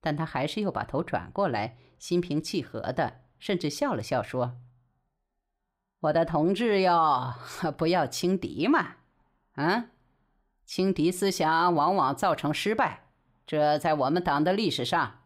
但他还是又把头转过来，心平气和的，甚至笑了笑说：“我的同志哟，不要轻敌嘛！啊，轻敌思想往往造成失败，这在我们党的历史上